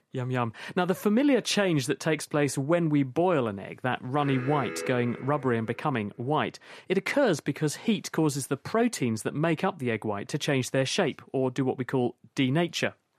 Yum, yum. Now, the familiar change that takes place when we boil an egg, that runny white going rubbery and becoming white, it occurs because heat causes the proteins that make up the egg white to change their shape or do what we call denature.